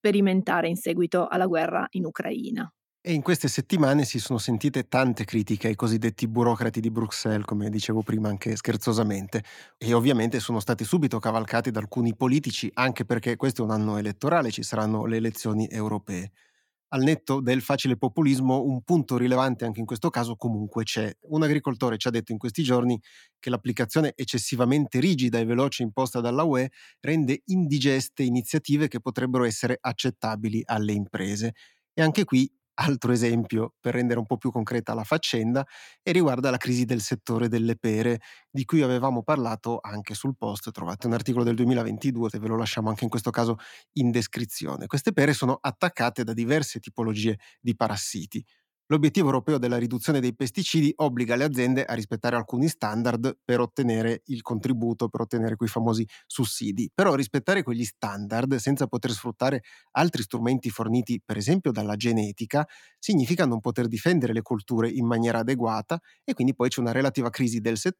in seguito alla guerra in Ucraina. E in queste settimane si sono sentite tante critiche ai cosiddetti burocrati di Bruxelles, come dicevo prima anche scherzosamente, e ovviamente sono stati subito cavalcati da alcuni politici, anche perché questo è un anno elettorale, ci saranno le elezioni europee. Al netto del facile populismo, un punto rilevante anche in questo caso comunque c'è. Un agricoltore ci ha detto in questi giorni che l'applicazione eccessivamente rigida e veloce imposta dalla UE rende indigeste iniziative che potrebbero essere accettabili alle imprese. E anche qui... Altro esempio per rendere un po' più concreta la faccenda è riguarda la crisi del settore delle pere di cui avevamo parlato anche sul post, trovate un articolo del 2022 se ve lo lasciamo anche in questo caso in descrizione. Queste pere sono attaccate da diverse tipologie di parassiti. L'obiettivo europeo della riduzione dei pesticidi obbliga le aziende a rispettare alcuni standard per ottenere il contributo, per ottenere quei famosi sussidi. Però rispettare quegli standard senza poter sfruttare altri strumenti forniti, per esempio, dalla genetica, significa non poter difendere le culture in maniera adeguata e quindi poi c'è una relativa crisi del